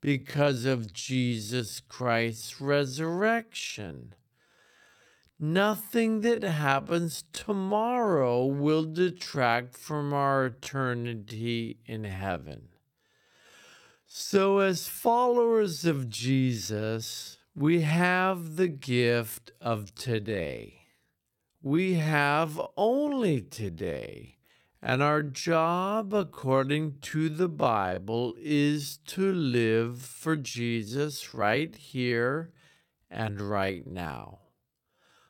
because of Jesus Christ's resurrection. Nothing that happens tomorrow will detract from our eternity in heaven. So, as followers of Jesus, we have the gift of today. We have only today, and our job according to the Bible is to live for Jesus right here and right now.